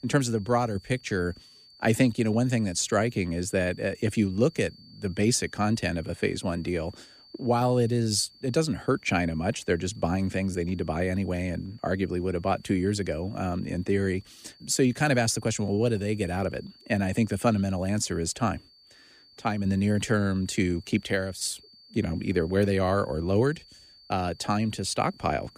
in terms of the broader picture. I think you know one thing that's striking is that if you look at the basic content of a phase one deal, while it is it doesn't hurt China much, they're just buying things they need to buy anyway, and arguably would have bought two years ago um, in theory. So you kind of ask the question, well, what do they get out of it? And I think the fundamental answer is time, time in the near term to keep tariffs, you know, either where they are or lowered, uh, time to stockpile